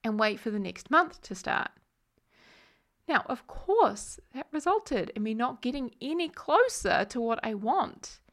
and wait for the next month to start. Now, of course, that resulted in me not getting any closer to what I want,